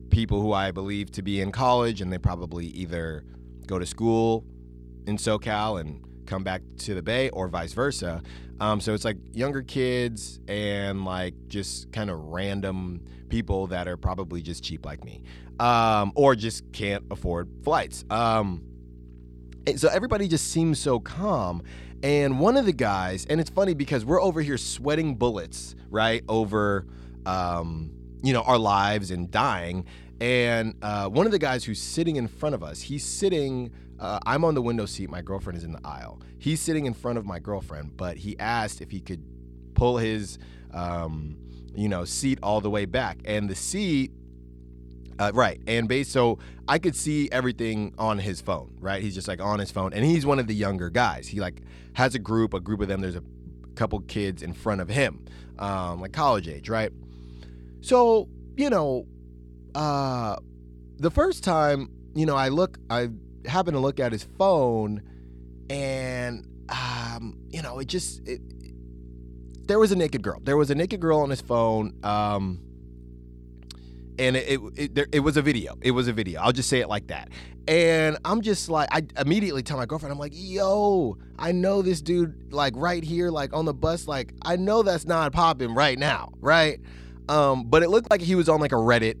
people who i believe to be in college and they probably either go to school in socal and come back to the bay or vice versa um, so it's like younger kids and like just kind of random people that are probably just cheap like me um, or just can't afford flights um so everybody just seems so calm and one of the guys and it's funny because we're over here sweating bullets right over um, you know our lives and dying and uh, one of the guys who's sitting in front of us he's sitting, uh, i'm on the window seat my girlfriend is in the aisle he's sitting in front of my girlfriend but he asked if he could pull his um, you know seat all the way back and the seat uh, right and base so i could see everything on his phone right he's just like on his phone and he's one of the younger guys he like has a group a group of them there's a couple kids in front of him um, like college age right so you know uh the first time you know i look i happened to look at his phone and um you know it just it, it, there was a naked girl there was a naked girl on his phone um and it it, it, there, it was a video it was a video I'll just say it like that and I'm just like I immediately tell my girlfriend I'm like yo I know this dude like right here like on the bus like I know that's not popping right now right um but it looked like he was on like a reddit